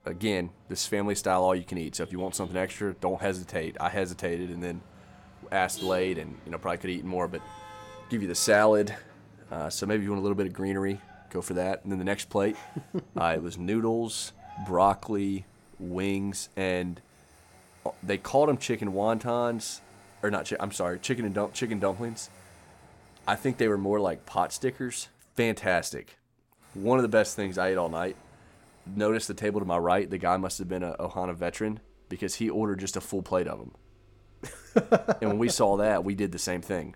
Again, this family style all you can eat. So if you want something extra, don't hesitate. I hesitated and then asked late, and you know probably could have eaten more, but give you the salad. Uh, so maybe you want a little bit of greenery, go for that. And then the next plate, uh, it was noodles, broccoli, wings, and they called them chicken wontons, or not? Chi- I'm sorry, chicken and dump- chicken dumplings. I think they were more like pot stickers. Fantastic, one of the best things I ate all night notice the table to my right the guy must have been a ohana veteran because he ordered just a full plate of them and when we saw that we did the same thing